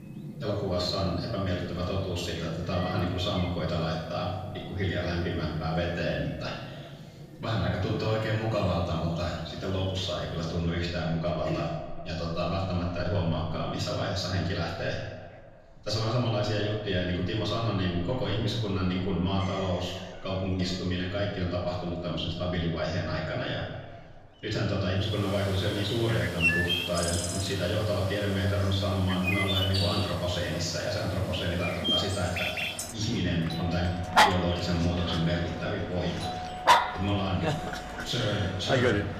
elokuvassaan epämiellyttävä totuus siitä, että tämä on vähän niin kuin sammakoita laittaa pikkuhiljaa lämpimämpää veteen. että Vähän aika tuntuu oikein mukavalta, mutta sitten lopussa ei kyllä tunnu yhtään mukavalta ja tota, välttämättä ei huomaakaan, missä vaiheessa henki lähtee. Että tässä on vähän samanlaisia juttuja, ja niin kuin Timo sanoi, niin koko ihmiskunnan niin kuin maatalous, kaupungistuminen, kaikki on tapahtunut tämmöisen stabiilin vaiheen aikana, ja nythän tota, ihmiskunnan vaikutus on jo niin suuri, että me kutsutaan, ja nyt siitä johtavat tiedemiehet heteron sanomaan, että me ollaan jo niin kuin antroposeenissa, ja se antroposeeni tarkoittaa sitä, että ihminen on tämän geologisen muutoksen merkittävin voima. Että me ollaan Sir, sir